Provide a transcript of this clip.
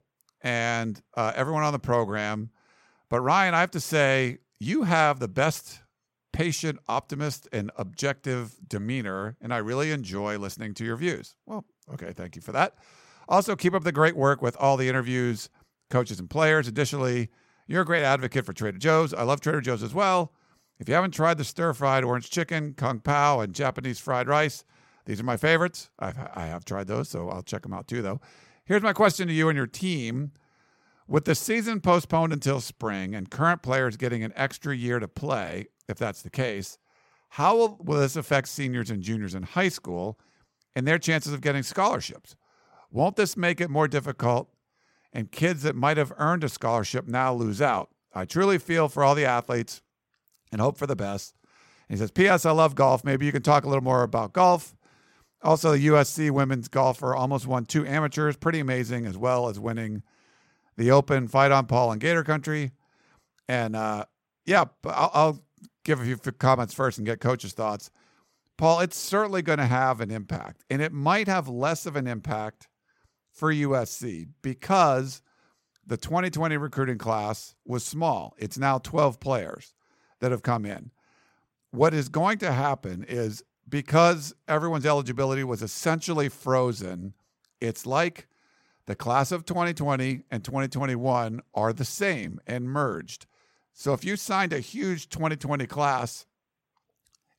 and uh everyone on the program but ryan i have to say you have the best patient, optimist, and objective demeanor, and I really enjoy listening to your views. Well, okay, thank you for that. Also, keep up the great work with all the interviews, coaches, and players. Additionally, you're a great advocate for Trader Joe's. I love Trader Joe's as well. If you haven't tried the stir fried orange chicken, kung pao, and Japanese fried rice, these are my favorites. I've, I have tried those, so I'll check them out too, though. Here's my question to you and your team. With the season postponed until spring and current players getting an extra year to play, if that's the case, how will, will this affect seniors and juniors in high school and their chances of getting scholarships? Won't this make it more difficult and kids that might have earned a scholarship now lose out? I truly feel for all the athletes and hope for the best. And he says, P.S. I love golf. Maybe you can talk a little more about golf. Also, the USC women's golfer almost won two amateurs, pretty amazing, as well as winning. The open fight on Paul and Gator Country. And uh yeah, I'll, I'll give a few comments first and get coaches' thoughts. Paul, it's certainly going to have an impact. And it might have less of an impact for USC because the 2020 recruiting class was small. It's now 12 players that have come in. What is going to happen is because everyone's eligibility was essentially frozen, it's like the class of 2020 and 2021 are the same and merged. So if you signed a huge 2020 class